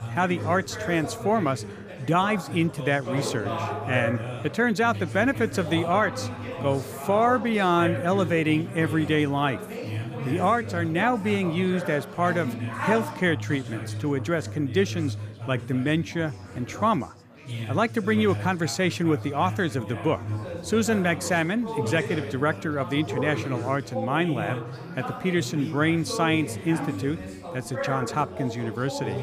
How the Arts Transform Us dives into that research. And it turns out the benefits of the arts go far beyond elevating everyday life. The arts are now being used as part of healthcare treatments to address conditions like dementia and trauma. I'd like to bring you a conversation with the authors of the book: Susan McSammon, Executive Director of the International Arts and Mind Lab at the Peterson Brain Science Institute that's at Johns Hopkins University,